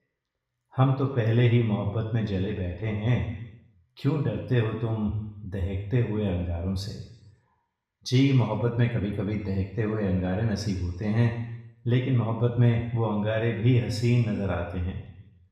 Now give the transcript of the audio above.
हम तो पहले ही मोहब्बत में जले बैठे हैं क्यों डरते हो तुम दहकते हुए अंगारों से जी मोहब्बत में कभी कभी दहकते हुए अंगारे नसीब होते हैं लेकिन मोहब्बत में वो अंगारे भी हसीन नज़र आते हैं